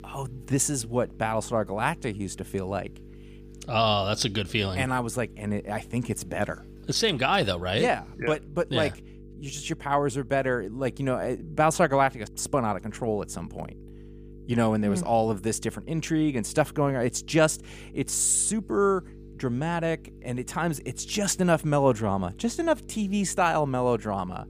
"Oh, this is what Battlestar Galactica used to feel like." Oh, that's a good feeling. And I was like, "And it, I think it's better." The same guy, though, right? Yeah, yeah. but but yeah. like, you just your powers are better. Like you know, Battlestar Galactica spun out of control at some point. You know, and there was all of this different intrigue and stuff going on. It's just, it's super dramatic and at times it's just enough melodrama just enough tv style melodrama